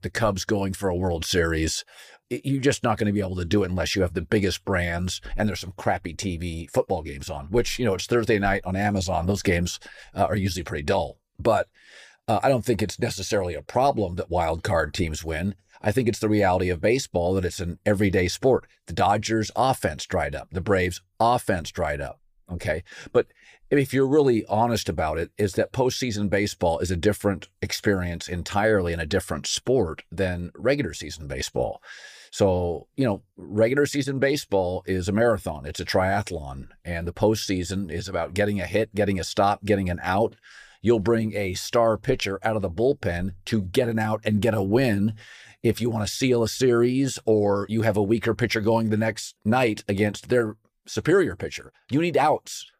the Cubs going for a World Series. It, you're just not going to be able to do it unless you have the biggest brands and there's some crappy TV football games on, which, you know, it's Thursday night on Amazon. Those games uh, are usually pretty dull. But. Uh, I don't think it's necessarily a problem that wild card teams win. I think it's the reality of baseball that it's an everyday sport. The Dodgers offense dried up. The Braves offense dried up. Okay. But if you're really honest about it is that postseason baseball is a different experience entirely and a different sport than regular season baseball. So, you know, regular season baseball is a marathon. It's a triathlon and the postseason is about getting a hit, getting a stop, getting an out you'll bring a star pitcher out of the bullpen to get an out and get a win if you want to seal a series or you have a weaker pitcher going the next night against their superior pitcher you need outs